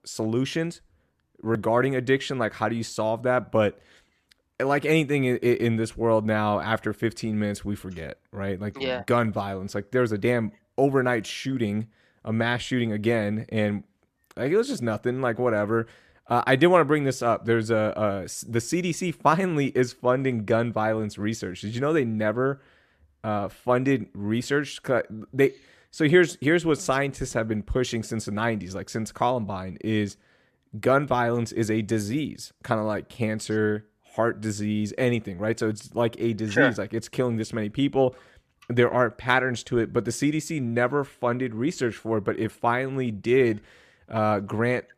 solutions regarding addiction like how do you solve that but like anything in this world now after 15 minutes we forget right like yeah. gun violence like there's a damn overnight shooting a mass shooting again and like it was just nothing like whatever uh, I did want to bring this up there's a, a the CDC finally is funding gun violence research did you know they never? Uh, funded research, they so here's here's what scientists have been pushing since the 90s, like since Columbine, is gun violence is a disease, kind of like cancer, heart disease, anything, right? So it's like a disease, sure. like it's killing this many people. There are patterns to it, but the CDC never funded research for it, but it finally did uh, grant